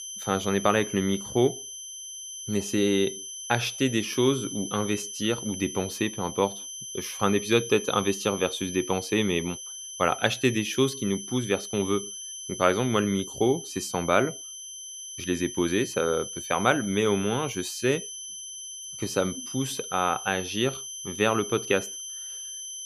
Enfin, j'en ai parlé avec le micro, mais c'est acheter des choses ou investir ou dépenser peu importe. Je ferai un épisode peut-être investir versus dépenser mais bon, voilà, acheter des choses qui nous poussent vers ce qu'on veut. Donc par exemple, moi le micro, c'est 100 balles. Je les ai posées, ça peut faire mal, mais au moins je sais que ça me pousse à agir vers le podcast.